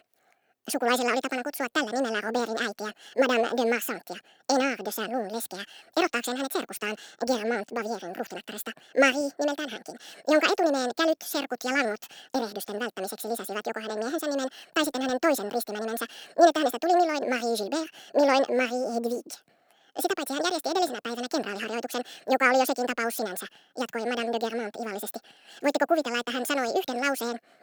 Sukulaisilla oli tapana kutsua tällä nimellä Robertin äitiä, Madame de Marsantia, Enard de Saint-Lun leskeä, erottaakseen hänet serkustaan Germant Bavierin ruhtinattaresta, Marie nimeltään hänkin, jonka etunimeen kälyt, serkut ja langot erehdysten välttämiseksi lisäsivät joko hänen miehensä nimen tai sitten hänen toisen ristimänimensä, niin että hänestä tuli milloin Marie Gilbert, milloin Marie Hedwig. Sitä paitsi hän järjesti edellisenä päivänä kenraaliharjoituksen, joka oli jo sekin tapaus sinänsä, jatkoi Madame de Germant ivallisesti. Voitteko kuvitella, että hän sanoi yhden lauseen,